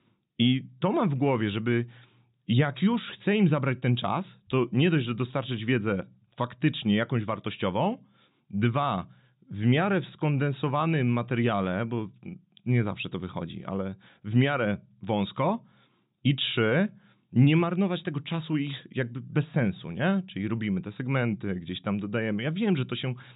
I to mam w głowie, żeby jak już chcę im zabrać ten czas, to nie dość, że dostarczyć wiedzę faktycznie jakąś wartościową, dwa, w miarę w skondensowanym materiale, bo nie zawsze to wychodzi, ale w miarę wąsko i trzy... Nie marnować tego czasu ich jakby bez sensu, nie? Czyli robimy te segmenty, gdzieś tam dodajemy. Ja wiem, że to się